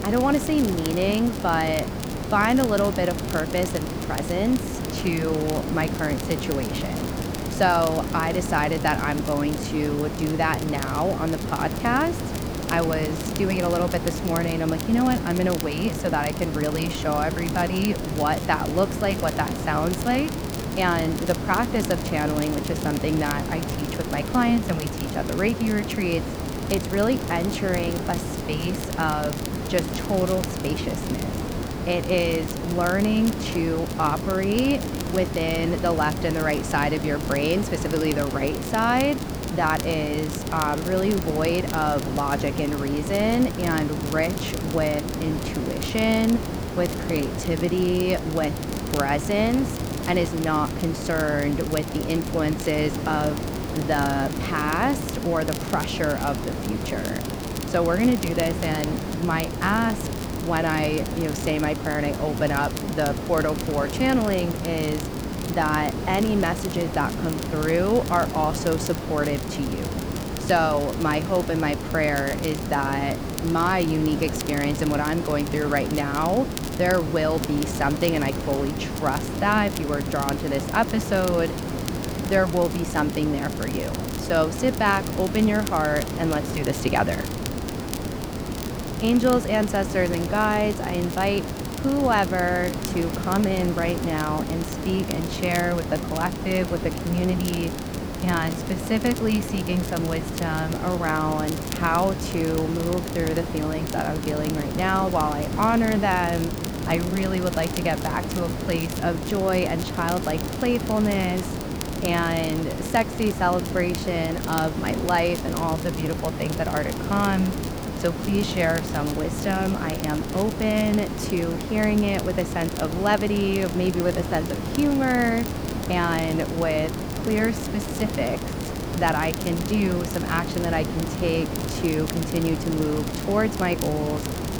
I don't want to say meaning, but find a little bit of purpose and presence to my current situation. So, I decided that I'm going to do that now on the podcast. I was doing it a little bit this morning. I'm like, you know what? I'm going to wait so that I can really show everybody what that looks like, what that sounds like. And the practice of channeling, which is something that I teach with my clients and we teach at the Reiki retreats, it's really entering a space of just total spaciousness. It is learning to operate. Within the left and the right side of your brain, specifically the right side, that is um, really void of logic and reason and rich with intuition, with creativity, with presence, and is not concerned with the influences of the past or the pressure of the future. So we're going to do this and my ask when I, you know, say my prayer and I open up the portal for channeling is that any messages that come through are also supportive to you. So my hope and my prayer is that my unique experience and what I'm going through right now there will be something and I fully trust that if you were drawn to this episode there will be something there for you. So sit back, open your heart and let's do this together. Angels, ancestors, and guides, I invite whoever to come in right now and speak and share with the collective, with the community, and specifically seeking some wisdom around how to move through the feelings that I'm feeling right now while I honor them. I really would like to get back to a place of joy and childlike playfulness and sexy celebration of my life and all of the beautiful things that are to come. So, please share some wisdom. I am open to hearing it with a sense of levity, maybe with a sense of humor and with clear specifics that I can do, some action that I can take to continue to move towards my goals